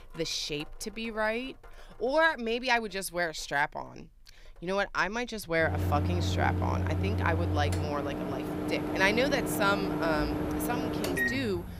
the shape to be right. Or maybe I would just wear a strap on. You know what? I might just wear a fucking strap on. I think I would like more like a life dick. And I know that some um some kings do